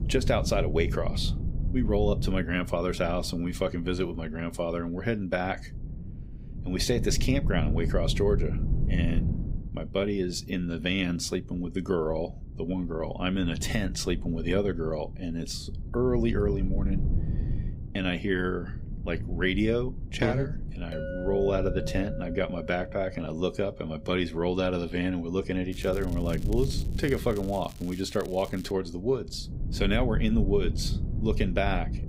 just outside of Waycross. We roll up to my grandfather's house and we fucking visit with my grandfather and we're heading back. And we stay at this campground in Waycross, Georgia. And my buddy is in the van sleeping with the girl. The one girl. I'm in a tent sleeping with the other girl, and it's early, early morning. And I hear like radio chatter, mm-hmm. and I roll out of the tent, and I've got my backpack, and I look up, and my buddies rolled out of the van, and we're looking at each other, and we're like, "Well, let's take a fucking walk," and we just start walking towards the woods. So now we're in the woods, looking back